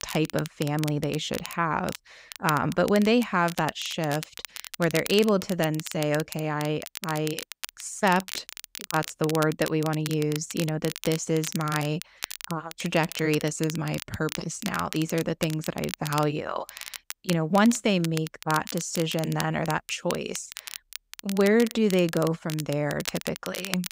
type of family they should have um, but when they have that shift where they're able to then say okay i i accept that's the word that we want to use you know that this is my uh, trajectory this is my purpose now these are the things that i value you know once they make that decision then or that choice where do they go from there typically